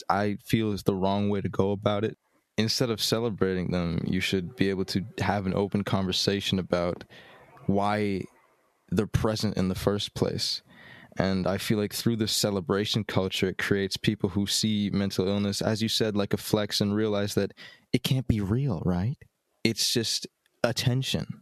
I feel is the wrong way to go about it. Instead of celebrating them, you should be able to have an open conversation about why they're present in the first place. And I feel like through the celebration culture, it creates people who see mental illness, as you said, like a flex and realize that it can't be real, right? It's just attention,